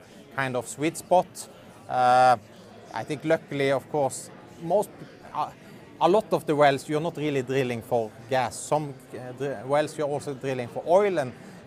Kind of sweet spot. Uh, I think, luckily, of course, most uh, a lot of the wells you're not really drilling for gas. Some uh, dr- wells you're also drilling for oil, and,